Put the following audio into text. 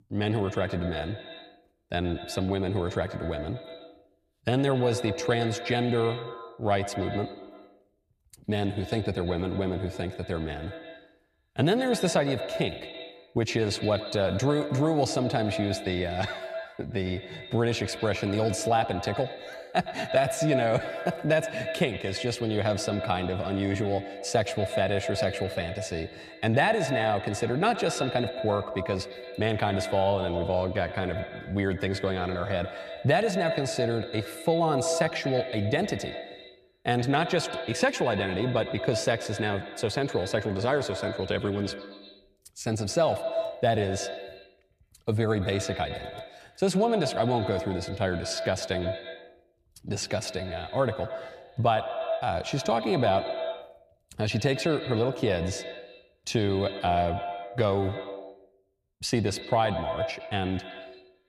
men who were attracted to men then some women who were attracted to women then there was the transgender rights movement men who think that they're women women who think that they're men and then there's this idea of kink which is what uh, drew drew will sometimes use the uh, the British expression, the old slap and tickle. that's, you know, that's kink. It's just when you have some kind of unusual sexual fetish or sexual fantasy. And that is now considered not just some kind of quirk because mankind has fallen and we've all got kind of weird things going on in our head. That is now considered a full on sexual identity. And not just a sexual identity, but because sex is now so central, sexual desire is so central to everyone's sense of self. That is a very basic identity so this woman i won't go through this entire disgusting disgusting uh, article but uh, she's talking about how she takes her, her little kids to uh, go see this pride march and